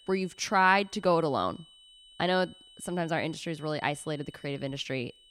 where you've tried to go it alone? I know sometimes our industry is really isolated, the creative industry.